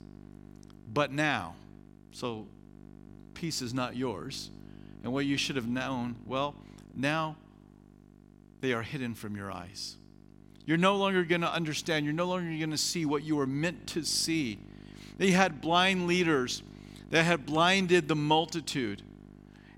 But now, so peace is not yours. And what you should have known well, now they are hidden from your eyes. You're no longer going to understand. You're no longer going to see what you were meant to see. They had blind leaders that had blinded the multitude.